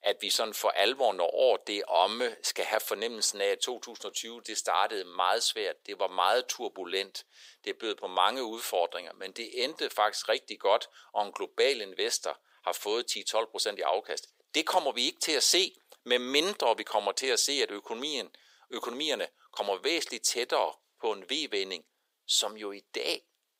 at vi sådan for alvor når år det omme, skal have fornemmelsen af, at 2020 det startede meget svært. Det var meget turbulent. Det er på mange udfordringer, men det endte faktisk rigtig godt, og en global investor har fået 10-12 procent i afkast. Det kommer vi ikke til at se, men mindre vi kommer til at se, at økonomien, økonomierne kommer væsentligt tættere på en V-vending, som jo i dag